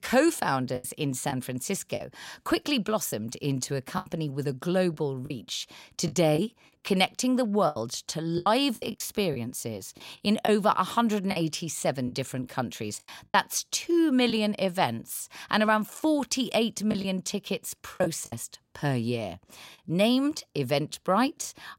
co founders in San Francisco quickly blossomed into a company with a global reach. Today, Connecting the world to live experiences in over 187 different countries. That's 2 million events and around 48 million tickets processed per year. Named Eventbrite,